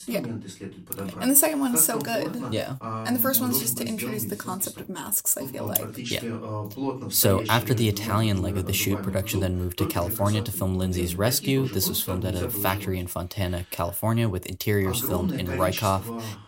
Yeah. And the second one's so good. Yeah. And the first one's just to introduce the concept of masks, I feel like. Yeah. So, after the Italian leg of the shoot, production then moved to California to film Lindsay's Rescue. This was filmed at a factory in Fontana, California, with interiors filmed in Rykoff